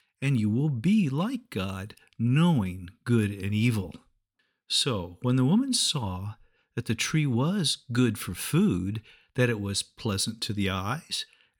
and you will be like God knowing good and evil so when the woman saw that the tree was good for food that it was pleasant to the eyes